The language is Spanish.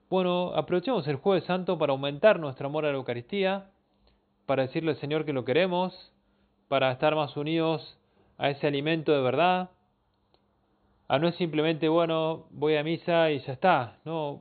Bueno, aprovechemos el jueves santo para aumentar nuestro amor a la Eucaristía, para decirle al Señor que lo queremos, para estar más unidos a ese alimento de verdad. Ah, no es simplemente, bueno, voy a misa y ya está. No,